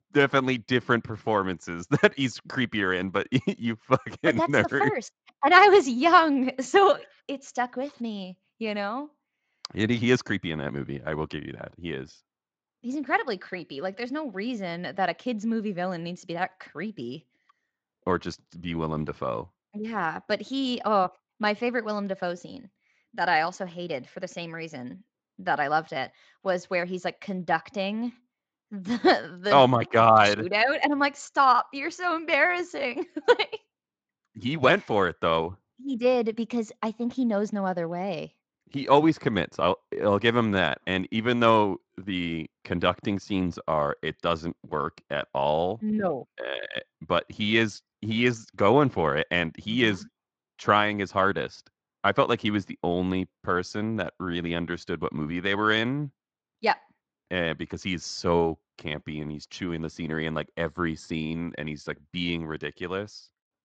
definitely different performances that he's creepier in, but you fucking." But that's nerd. the first, and I was young, so it stuck with me. You know, it, he is creepy in that movie. I will give you that. He is. He's incredibly creepy. Like, there's no reason that a kids' movie villain needs to be that creepy. Or just be Willem Dafoe. Yeah, but he, oh, my favorite Willem Dafoe scene that I also hated for the same reason that I loved it was where he's like conducting the. the oh my God. Shootout and I'm like, stop, you're so embarrassing. like, he went for it though. He did because I think he knows no other way he always commits I'll, I'll give him that and even though the conducting scenes are it doesn't work at all no uh, but he is he is going for it and he mm-hmm. is trying his hardest i felt like he was the only person that really understood what movie they were in yeah uh, because he's so campy and he's chewing the scenery in like every scene and he's like being ridiculous